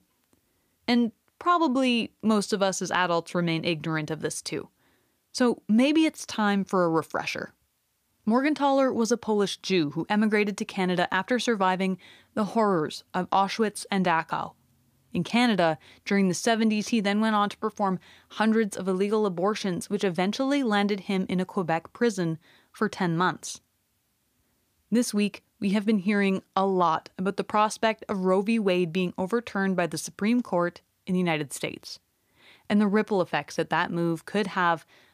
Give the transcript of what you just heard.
And probably most of us as adults remain ignorant of this too. So maybe it's time for a refresher morgenthaler was a polish jew who emigrated to canada after surviving the horrors of auschwitz and dachau in canada during the seventies he then went on to perform hundreds of illegal abortions which eventually landed him in a quebec prison for ten months. this week we have been hearing a lot about the prospect of roe v wade being overturned by the supreme court in the united states and the ripple effects that that move could have